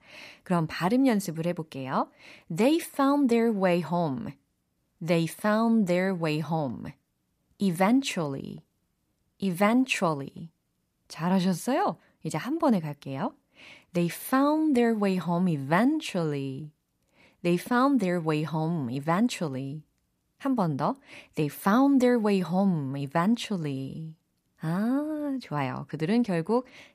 그럼 발음 연습을 해볼게요. They found their way home. They found their way home. Eventually. Eventually. 잘하셨어요. 이제 한 번에 갈게요. They found their way home eventually. They found their way home eventually. 한번 더. They found their way home eventually. 아, 좋아요. 그들은 결국